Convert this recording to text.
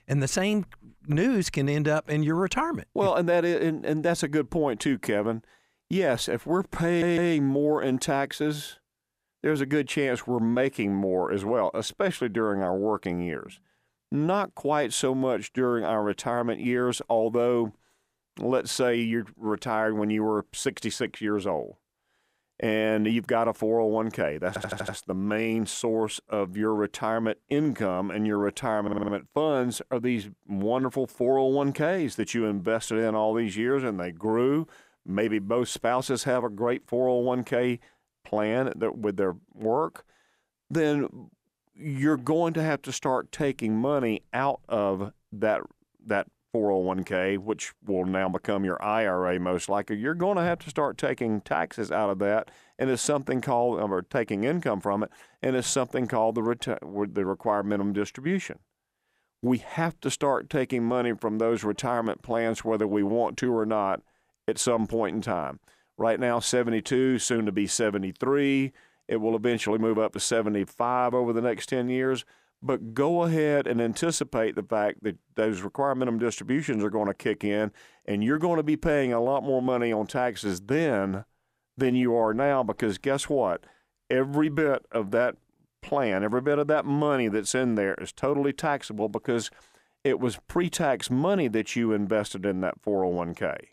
and the same news can end up in your retirement well and that is and, and that's a good point too kevin yes if we're paying more in taxes there's a good chance we're making more as well especially during our working years not quite so much during our retirement years, although let's say you're retired when you were 66 years old and you've got a 401k. That's the main source of your retirement income and your retirement funds are these wonderful 401ks that you invested in all these years and they grew. Maybe both spouses have a great 401k plan with their work. Then You're going to have to start taking money out of that that 401k, which will now become your IRA, most likely. You're going to have to start taking taxes out of that, and it's something called or taking income from it, and it's something called the the required minimum distribution. We have to start taking money from those retirement plans, whether we want to or not, at some point in time. Right now, 72, soon to be 73. It will eventually move up to 75 over the next 10 years. But go ahead and anticipate the fact that those requirement distributions are going to kick in and you're going to be paying a lot more money on taxes then than you are now because guess what? Every bit of that plan, every bit of that money that's in there is totally taxable because it was pre tax money that you invested in that 401k.